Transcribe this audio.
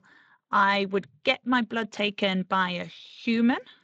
I would get my blood taken by a human.